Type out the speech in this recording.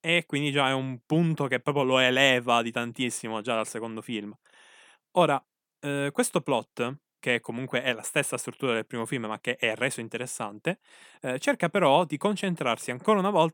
e quindi già è un punto che proprio lo eleva di tantissimo già dal secondo film. Ora. Uh, questo plot, che comunque è la stessa struttura del primo film ma che è reso interessante, uh, cerca però di concentrarsi ancora una